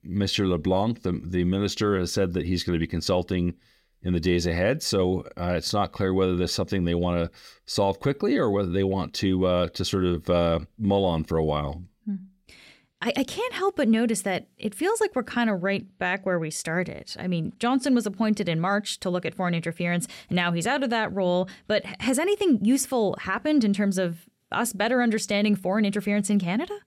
Mr. Um, LeBlanc, the, the minister, has said that he's going to be consulting in the days ahead. So uh, it's not clear whether this is something they want to solve quickly or whether they want to, uh, to sort of uh, mull on for a while. I can't help but notice that it feels like we're kind of right back where we started. I mean, Johnson was appointed in March to look at foreign interference, and now he's out of that role. But has anything useful happened in terms of us better understanding foreign interference in Canada?